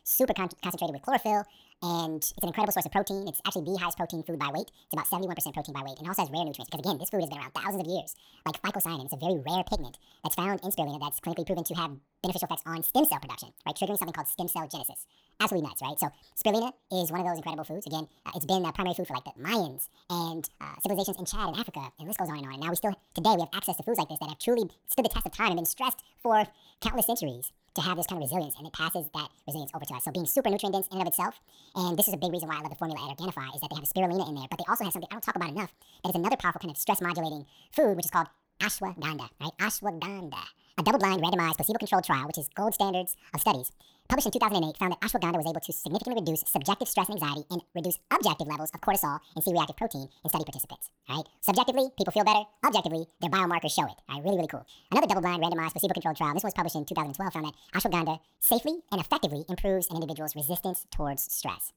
super con- concentrated with chlorophyll. And it's an incredible source of protein. It's actually the highest protein food by weight. It's about 71% protein by weight. And it also has rare nutrients because, again, this food has been around thousands of years, like phycocyanin. It's a very rare pigment that's found in spirulina that's clinically proven to have beneficial effects on stem cell production, right? Triggering something called stem cell genesis. Absolutely nuts, right? So, spirulina is one of those incredible foods. Again, uh, it's been the uh, primary food for like the Mayans and uh, civilizations in Chad and Africa. and the list goes on and on. And now we still today we have access to foods like this that have truly stood the test of time and been stressed for countless centuries to have this kind of resilience and it passes that resilience over to us. So being super nutrient dense in and of itself, and this is a big reason why i love the formula at organifi is that they have the spirulina in there but they also have something i don't talk about enough that is another powerful kind of stress modulating food which is called ashwagandha all right ashwagandha a double-blind randomized placebo-controlled trial which is gold standards of studies published in 2008 found that ashwagandha was able to significantly reduce subjective stress and anxiety and reduce Objective levels of cortisol and C reactive protein in study participants. All right. Subjectively, people feel better. Objectively, their biomarkers show it. All right. Really, really cool. Another double blind, randomized, placebo controlled trial, and this one was published in 2012, found that ashwagandha safely and effectively improves an individual's resistance towards stress.